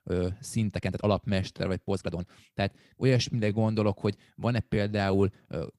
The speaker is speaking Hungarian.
szinteken, tehát alapmester vagy poszgradon. Tehát olyasmire gondolok, hogy van-e például